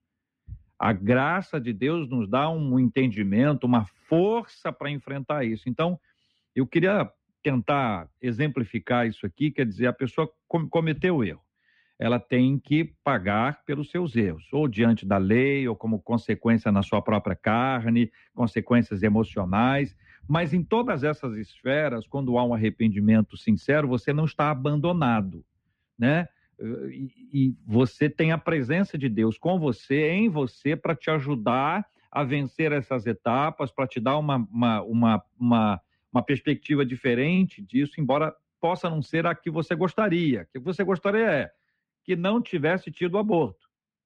A graça de Deus nos dá um entendimento, uma força para enfrentar isso. Então eu queria tentar exemplificar isso aqui, quer dizer a pessoa com- cometeu erro ela tem que pagar pelos seus erros, ou diante da lei, ou como consequência na sua própria carne, consequências emocionais. Mas em todas essas esferas, quando há um arrependimento sincero, você não está abandonado, né? E você tem a presença de Deus com você, em você, para te ajudar a vencer essas etapas, para te dar uma, uma uma uma uma perspectiva diferente disso, embora possa não ser a que você gostaria. O que você gostaria é que não tivesse tido aborto,